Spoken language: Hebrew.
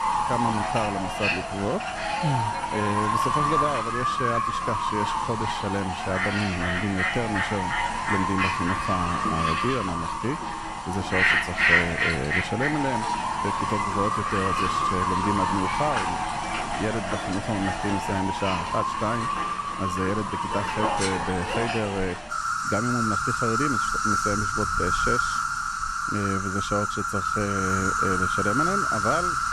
כמה מותר למוסד לקבוט, בסופו של דבר אבל יש אל תשכח שיש חודש שלם שהבנים לומדים יותר מאשר לומדים בחינוך הרגיל הממלכתי, וזה שעות שצריך לשלם עליהם, וכיתות גבוהות יותר אז יש שלומדים עד מאוחר, אם ילד בחינוך הממלכתי מסיים בשעה 1-2, אז ילד בכיתה ח' בחיידר. גם אם הוא ממלכתי חרדי, מסיים בשבועות שש, וזה שעות שצריך לשלם עליהם, אבל